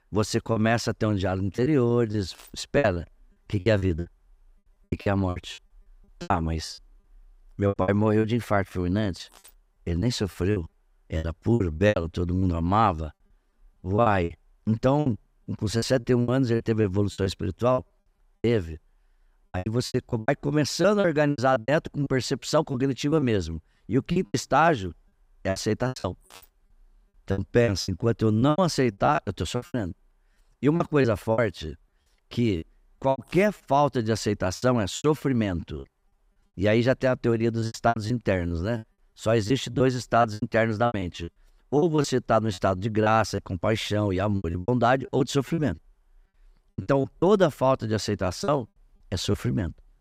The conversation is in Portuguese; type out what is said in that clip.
você começa a ter um diálogo interior desf... espera o que, que é a vida, o que, que é a morte, tá, mas meu pai morreu de infarto fulminante, ele nem sofreu, era puro, belo, todo mundo amava, vai, então com 61 anos ele teve evolução espiritual, teve, aí você vai começando a organizar dentro com percepção cognitiva mesmo, e o quinto estágio é a aceitação, então pensa, enquanto eu não aceitar, eu estou sofrendo, e uma coisa forte que Qualquer falta de aceitação é sofrimento e aí já tem a teoria dos estados internos, né? Só existem dois estados internos da mente: ou você está no estado de graça e compaixão e amor e bondade ou de sofrimento. Então toda falta de aceitação é sofrimento.